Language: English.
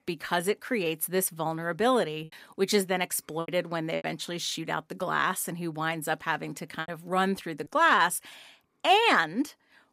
because it creates this vulnerability, which is then exploited when they eventually shoot out the glass and he winds up having to kind of run through the glass. And